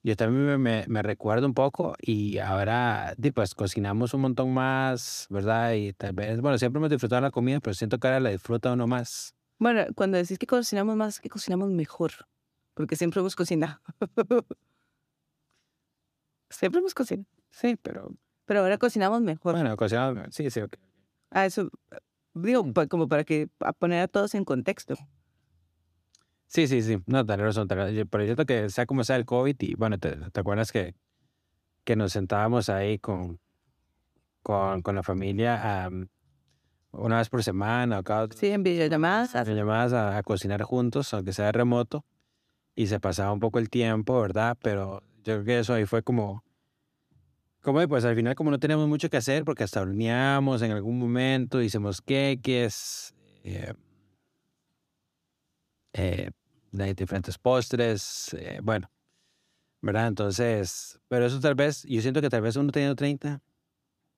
yo también me, me, me recuerdo un poco y ahora, sí, pues cocinamos un montón más, ¿verdad? Y tal vez, bueno, siempre hemos disfrutado la comida, pero siento que ahora la disfruta uno más. Bueno, cuando decís que cocinamos más, que cocinamos mejor, porque siempre hemos cocinado. siempre hemos cocinado. Sí, pero pero ahora cocinamos mejor bueno cocinamos mejor. sí sí a okay. ah, eso digo mm. pa, como para que a poner a todos en contexto sí sí sí no taneros son pero el que sea como sea el covid y bueno te, te acuerdas que que nos sentábamos ahí con con, con la familia um, una vez por semana o cada... sí en videollamadas en videollamadas a, a cocinar juntos aunque sea de remoto y se pasaba un poco el tiempo verdad pero yo creo que eso ahí fue como como, pues al final como no teníamos mucho que hacer, porque hasta uníamos en algún momento, hicimos keques, eh, eh, diferentes postres, eh, bueno, ¿verdad? Entonces, pero eso tal vez, yo siento que tal vez uno teniendo 30,